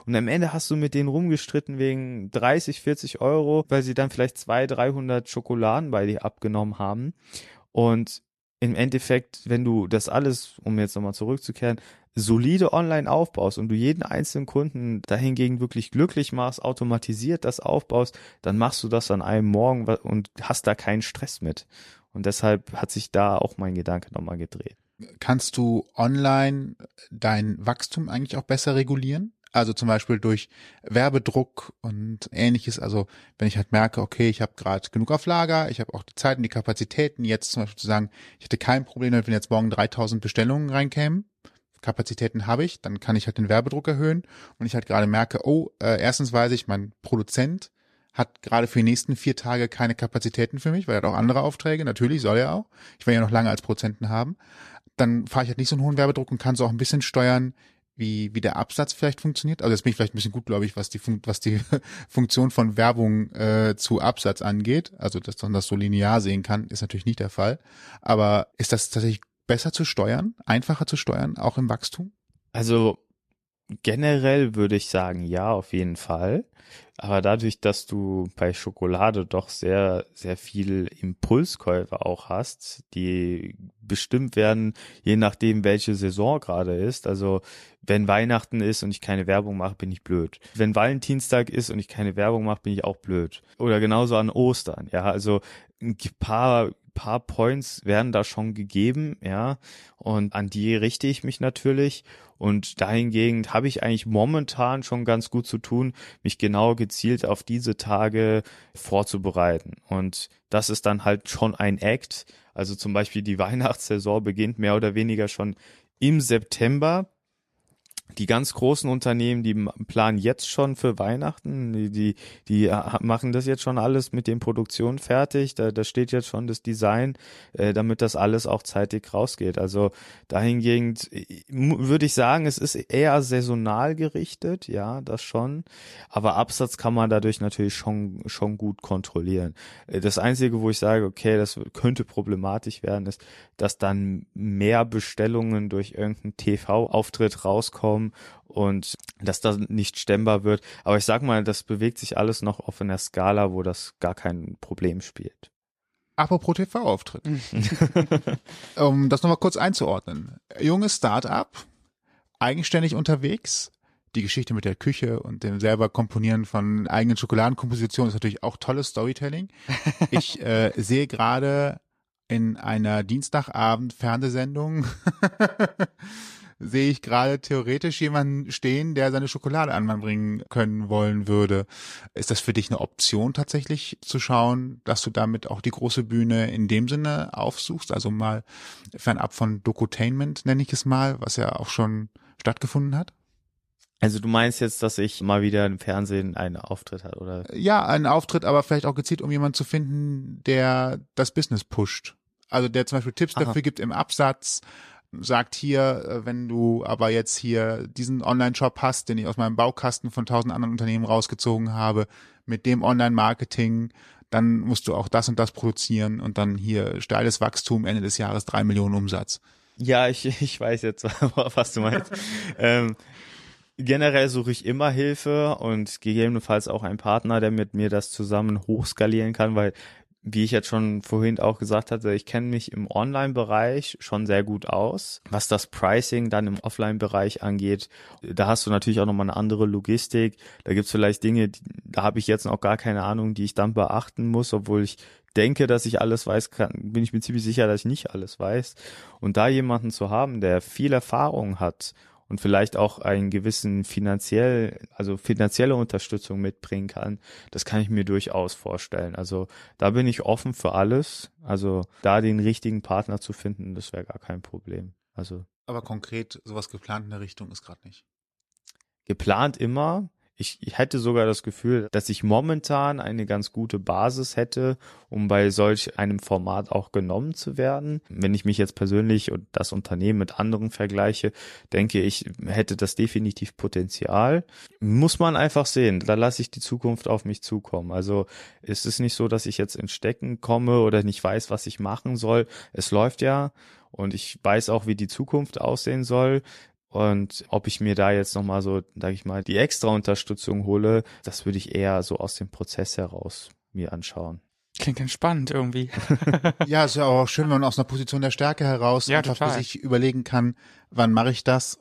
und am Ende hast du mit denen rumgestritten wegen 30, 40 Euro, weil sie dann vielleicht 200, 300 Schokoladen bei dir abgenommen haben und im Endeffekt, wenn du das alles, um jetzt nochmal zurückzukehren, solide online aufbaust und du jeden einzelnen Kunden dahingegen wirklich glücklich machst, automatisiert das aufbaust, dann machst du das an einem Morgen und hast da keinen Stress mit und deshalb hat sich da auch mein Gedanke nochmal gedreht. Kannst du online dein Wachstum eigentlich auch besser regulieren? Also zum Beispiel durch Werbedruck und ähnliches. Also wenn ich halt merke, okay, ich habe gerade genug auf Lager, ich habe auch die Zeit und die Kapazitäten jetzt zum Beispiel zu sagen, ich hätte kein Problem, wenn jetzt morgen 3000 Bestellungen reinkämen, Kapazitäten habe ich, dann kann ich halt den Werbedruck erhöhen und ich halt gerade merke, oh, äh, erstens weiß ich, mein Produzent, hat gerade für die nächsten vier Tage keine Kapazitäten für mich, weil er hat auch andere Aufträge natürlich soll er auch. Ich werde ja noch lange als Prozenten haben. Dann fahre ich halt nicht so einen hohen Werbedruck und kann so auch ein bisschen steuern, wie wie der Absatz vielleicht funktioniert. Also das bin ich vielleicht ein bisschen gut, glaube ich, was die was die Funktion von Werbung äh, zu Absatz angeht. Also dass man das so linear sehen kann, ist natürlich nicht der Fall. Aber ist das tatsächlich besser zu steuern, einfacher zu steuern, auch im Wachstum? Also Generell würde ich sagen ja, auf jeden Fall. Aber dadurch, dass du bei Schokolade doch sehr, sehr viel Impulskäufe auch hast, die bestimmt werden, je nachdem, welche Saison gerade ist. Also wenn Weihnachten ist und ich keine Werbung mache, bin ich blöd. Wenn Valentinstag ist und ich keine Werbung mache, bin ich auch blöd. Oder genauso an Ostern. Ja, also ein paar paar points werden da schon gegeben ja und an die richte ich mich natürlich und dahingegen habe ich eigentlich momentan schon ganz gut zu tun, mich genau gezielt auf diese Tage vorzubereiten und das ist dann halt schon ein act also zum Beispiel die Weihnachtssaison beginnt mehr oder weniger schon im September. Die ganz großen Unternehmen, die planen jetzt schon für Weihnachten, die die, die machen das jetzt schon alles mit den Produktionen fertig. Da, da steht jetzt schon das Design, damit das alles auch zeitig rausgeht. Also dahingegen würde ich sagen, es ist eher saisonal gerichtet, ja, das schon. Aber Absatz kann man dadurch natürlich schon schon gut kontrollieren. Das Einzige, wo ich sage, okay, das könnte problematisch werden, ist, dass dann mehr Bestellungen durch irgendeinen TV-Auftritt rauskommen. Und dass das nicht stemmbar wird. Aber ich sag mal, das bewegt sich alles noch auf einer Skala, wo das gar kein Problem spielt. Apropos TV-Auftritt. um das nochmal kurz einzuordnen: Junges Start-up, eigenständig unterwegs. Die Geschichte mit der Küche und dem selber Komponieren von eigenen Schokoladenkompositionen ist natürlich auch tolles Storytelling. Ich äh, sehe gerade in einer Dienstagabend-Fernsehsendung. sehe ich gerade theoretisch jemanden stehen, der seine Schokolade bringen können wollen würde. Ist das für dich eine Option tatsächlich zu schauen, dass du damit auch die große Bühne in dem Sinne aufsuchst, also mal fernab von Dokutainment, nenne ich es mal, was ja auch schon stattgefunden hat? Also du meinst jetzt, dass ich mal wieder im Fernsehen einen Auftritt habe, oder? Ja, einen Auftritt, aber vielleicht auch gezielt, um jemanden zu finden, der das Business pusht. Also der zum Beispiel Tipps dafür Aha. gibt im Absatz, Sagt hier, wenn du aber jetzt hier diesen Online-Shop hast, den ich aus meinem Baukasten von tausend anderen Unternehmen rausgezogen habe, mit dem Online-Marketing, dann musst du auch das und das produzieren und dann hier steiles Wachstum, Ende des Jahres drei Millionen Umsatz. Ja, ich, ich weiß jetzt, was du meinst. Ähm, generell suche ich immer Hilfe und gegebenenfalls auch einen Partner, der mit mir das zusammen hochskalieren kann, weil wie ich jetzt schon vorhin auch gesagt hatte, ich kenne mich im Online-Bereich schon sehr gut aus. Was das Pricing dann im Offline-Bereich angeht, da hast du natürlich auch nochmal eine andere Logistik. Da gibt es vielleicht Dinge, die, da habe ich jetzt noch gar keine Ahnung, die ich dann beachten muss, obwohl ich denke, dass ich alles weiß, kann, bin ich mir ziemlich sicher, dass ich nicht alles weiß. Und da jemanden zu haben, der viel Erfahrung hat, und vielleicht auch einen gewissen finanziell also finanzielle Unterstützung mitbringen kann das kann ich mir durchaus vorstellen also da bin ich offen für alles also da den richtigen Partner zu finden das wäre gar kein Problem also aber konkret sowas geplant in der Richtung ist gerade nicht geplant immer ich hätte sogar das Gefühl, dass ich momentan eine ganz gute Basis hätte, um bei solch einem Format auch genommen zu werden. Wenn ich mich jetzt persönlich und das Unternehmen mit anderen vergleiche, denke ich, hätte das definitiv Potenzial. Muss man einfach sehen, da lasse ich die Zukunft auf mich zukommen. Also ist es nicht so, dass ich jetzt in Stecken komme oder nicht weiß, was ich machen soll. Es läuft ja und ich weiß auch, wie die Zukunft aussehen soll. Und ob ich mir da jetzt nochmal so, sag ich mal, die extra Unterstützung hole, das würde ich eher so aus dem Prozess heraus mir anschauen. Klingt ganz spannend irgendwie. Ja, es ist ja auch schön, wenn man aus einer Position der Stärke heraus ja, sich überlegen kann, wann mache ich das